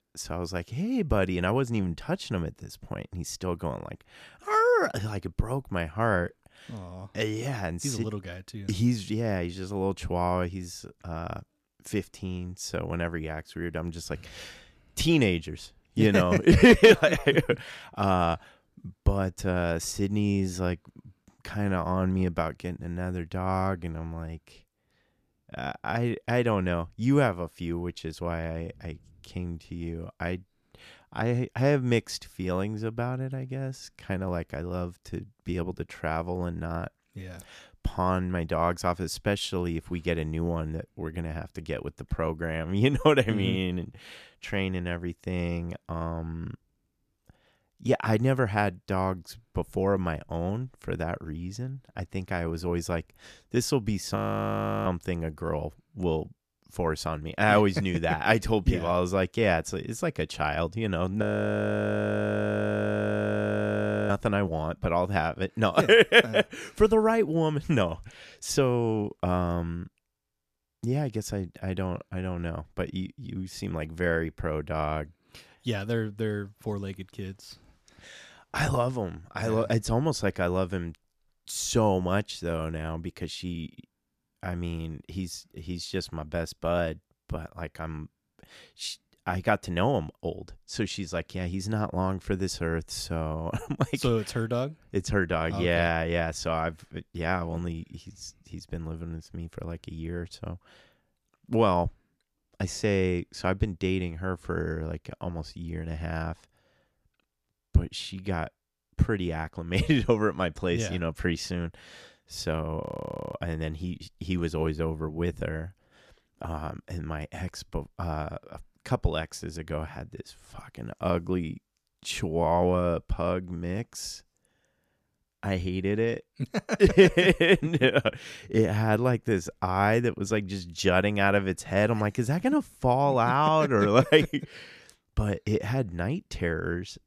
so i was like hey buddy and i wasn't even touching him at this point and he's still going like Arr! like it broke my heart Aww. Uh, yeah and he's Sid- a little guy too he's it? yeah he's just a little chihuahua he's uh 15 so whenever he acts weird i'm just like teenagers you know like, uh but uh sydney's like kind of on me about getting another dog and i'm like i I don't know you have a few, which is why i I came to you i i I have mixed feelings about it, I guess, kind of like I love to be able to travel and not yeah pawn my dogs off, especially if we get a new one that we're gonna have to get with the program. you know what I mean, mm-hmm. and train and everything um. Yeah, I never had dogs before of my own for that reason. I think I was always like this will be something a girl will force on me. I always knew that. I told people yeah. I was like, yeah, it's like, it's like a child, you know, nothing I want, but I'll have it. No. Yeah, for the right woman, no. So, um, yeah, I guess I I don't I don't know, but you you seem like very pro dog. Yeah, they're they're four-legged kids. I love them. I yeah. love it's almost like I love them so much though now, because she I mean he's he's just my best bud, but like I'm she, I got to know him old, so she's like, yeah, he's not long for this earth, so I'm like so it's her dog, it's her dog, oh, yeah, okay. yeah, so I've yeah, only he's he's been living with me for like a year or so, well, I say, so I've been dating her for like almost a year and a half, but she got pretty acclimated over at my place yeah. you know pretty soon. So and then he he was always over with her um and my ex uh a couple exes ago had this fucking ugly chihuahua pug mix. I hated it. and, uh, it had like this eye that was like just jutting out of its head. I'm like is that going to fall out or like But it had night terrors